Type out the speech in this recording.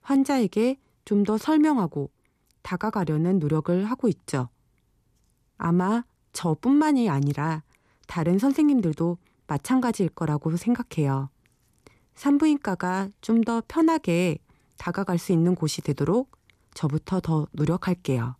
환자에게 좀더 설명하고 다가가려는 노력을 하고 있죠. 아마. 저 뿐만이 아니라 다른 선생님들도 마찬가지일 거라고 생각해요. 산부인과가 좀더 편하게 다가갈 수 있는 곳이 되도록 저부터 더 노력할게요.